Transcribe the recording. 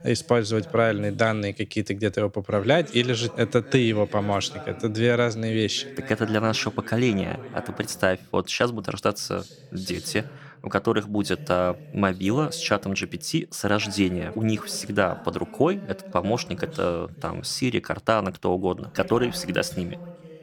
использовать правильные данные какие-то, где-то его поправлять, или же это ты его помощник? Это две разные вещи. Так это для нашего поколения. А ты представь, вот сейчас будут рождаться дети, у которых будет а, мобила с чатом GPT с рождения. У них всегда под рукой этот помощник, это там Siri, Cortana, кто угодно, который всегда с ними.